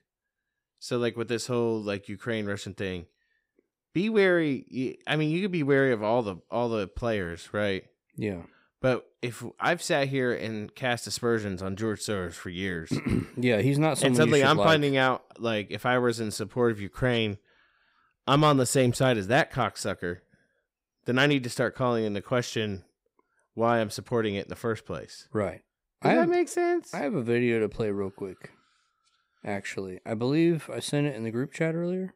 so, like, with this whole like Ukraine Russian thing, be wary. I mean, you could be wary of all the all the players, right? Yeah. But if I've sat here and cast aspersions on George Soros for years, yeah, he's not. So and suddenly, you I'm like. finding out, like, if I was in support of Ukraine, I'm on the same side as that cocksucker. Then I need to start calling in the question why I'm supporting it in the first place. Right. Does that make sense? I have a video to play real quick. Actually, I believe I sent it in the group chat earlier.